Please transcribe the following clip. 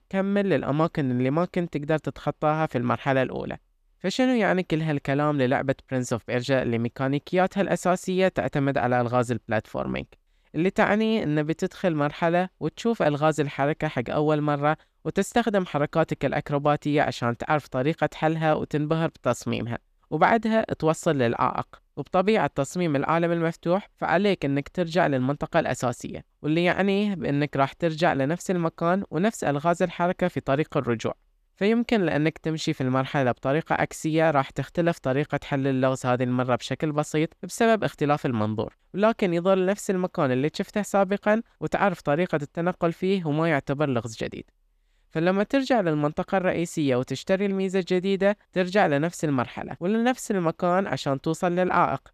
للاماكن اللي ما كنت تقدر تتخطاها في المرحله الاولى فشنو يعني كل هالكلام للعبة برنس اوف بيرجا اللي ميكانيكياتها الاساسية تعتمد على الغاز البلاتفورمينج اللي تعني ان بتدخل مرحلة وتشوف الغاز الحركة حق اول مرة وتستخدم حركاتك الاكروباتية عشان تعرف طريقة حلها وتنبهر بتصميمها وبعدها توصل للعائق وبطبيعة تصميم العالم المفتوح فعليك انك ترجع للمنطقة الاساسية واللي يعني بانك راح ترجع لنفس المكان ونفس الغاز الحركة في طريق الرجوع فيمكن لأنك تمشي في المرحلة بطريقة عكسية راح تختلف طريقة حل اللغز هذه المرة بشكل بسيط بسبب اختلاف المنظور، ولكن يظل نفس المكان اللي شفته سابقاً وتعرف طريقة التنقل فيه وما يعتبر لغز جديد. فلما ترجع للمنطقة الرئيسية وتشتري الميزة الجديدة ترجع لنفس المرحلة ولنفس المكان عشان توصل للعائق،